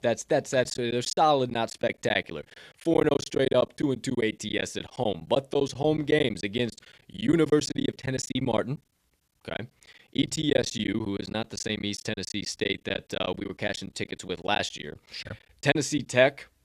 that's that's that's They're solid, not spectacular. Four zero straight up, two and two ATS at home. But those home games against University of Tennessee Martin, okay, ETSU, who is not the same East Tennessee State that uh, we were cashing tickets with last year. Sure. Tennessee Tech.